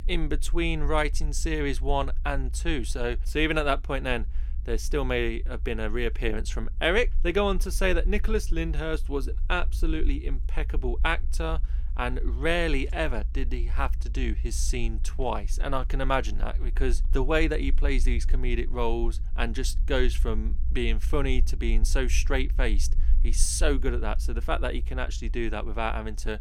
in between writing series one and two. So, so even at that point, then. There still may have been a reappearance from Eric. They go on to say that Nicholas Lyndhurst was an absolutely impeccable actor and rarely ever did he have to do his scene twice. And I can imagine that because the way that he plays these comedic roles and just goes from being funny to being so straight faced, he's so good at that. So the fact that he can actually do that without having to